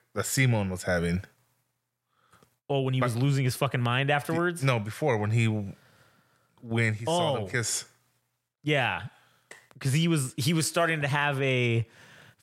that Simon was having? Oh, when he was but, losing his fucking mind afterwards? The, no, before when he when he oh. saw the kiss. Yeah. Because he was he was starting to have a